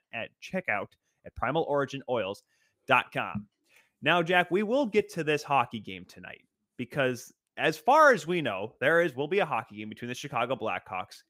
at checkout at primaloriginoils.com. Now, Jack, we will get to this hockey game tonight because as far as we know, there is will be a hockey game between the Chicago Blackhawks